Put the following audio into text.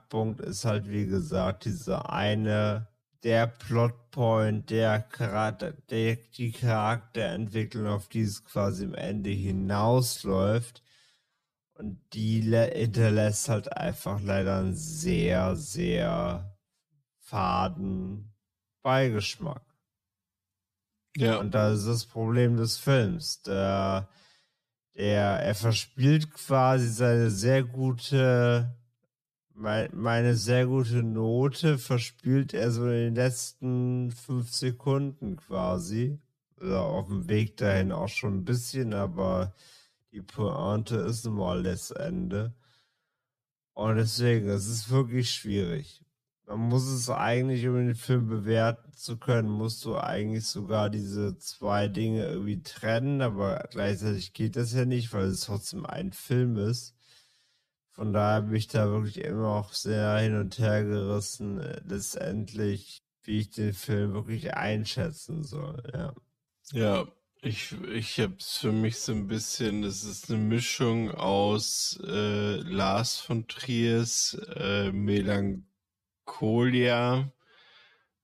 ist halt, wie gesagt, dieser eine, der Plotpoint, der, Charakter, der die Charakterentwicklung, auf die es quasi am Ende hinausläuft. Und die hinterlässt halt einfach leider einen sehr, sehr faden Beigeschmack. Ja. Und das ist das Problem des Films. Der, der, er verspielt quasi seine sehr gute. Meine sehr gute Note verspielt er so in den letzten fünf Sekunden quasi. Oder also auf dem Weg dahin auch schon ein bisschen, aber die Pointe ist immer mal das Ende. Und deswegen, es ist wirklich schwierig. Man muss es eigentlich, um den Film bewerten zu können, musst du eigentlich sogar diese zwei Dinge irgendwie trennen, aber gleichzeitig geht das ja nicht, weil es trotzdem ein Film ist. Von daher habe ich da wirklich immer auch sehr hin und her gerissen, letztendlich, wie ich den Film wirklich einschätzen soll, ja. Ja, ich, ich habe es für mich so ein bisschen, das ist eine Mischung aus äh, Lars von Trier's äh, Melancholia